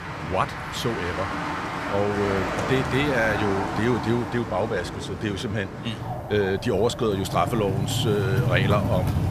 Whatsoever. Og, øh, og det, det, er jo, det, er jo, det er jo bagvaskelse, det er jo simpelthen, mm. øh, de overskrider jo straffelovens øh, regler om,